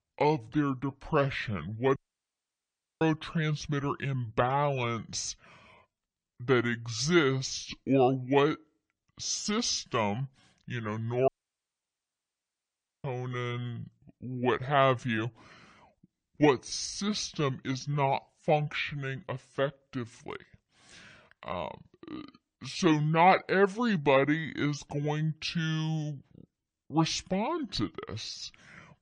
of their depression? What neurotransmitter imbalance that exists, or what system, you know, norepinephrine, serotonin, what have you, what system is not functioning effectively? um so not everybody is going to respond to this,